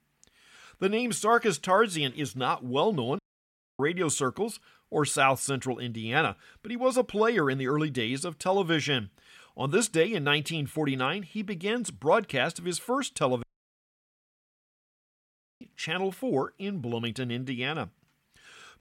The name Sarkis Tarzian is not well known radio circles or South Central Indiana, but he was a player in the early days of television. On this day in 1949, he begins broadcast of his first television Channel 4, in Bloomington, Indiana.